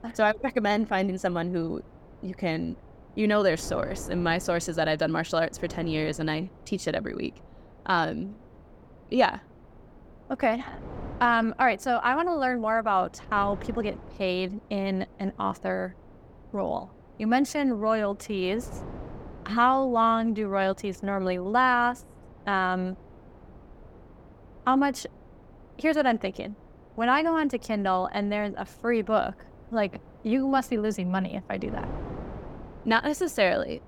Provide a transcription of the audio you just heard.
So I would recommend finding someone who you can, you know, their source. And my source is that I've done martial arts for 10 years and I teach it every week. Um, yeah okay um, all right so i want to learn more about how people get paid in an author role you mentioned royalties mm-hmm. how long do royalties normally last um, how much here's what i'm thinking when i go on to kindle and there's a free book like you must be losing money if i do that not necessarily